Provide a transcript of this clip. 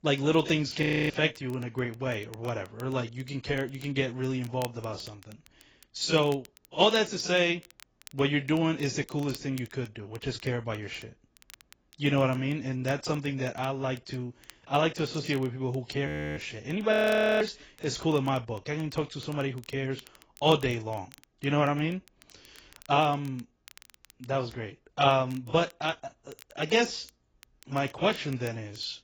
like little things can affect you in a great way or whatever or like you can care you can get really involved about something so all that to say what you're doing is the coolest thing you could do which is care about your shit you know what i mean and that's something that i like to i like to associate with people who care their shit anybody cares is cool in my book i can talk to somebody who cares all day long you know what i mean um that was great um but i i guess my question then is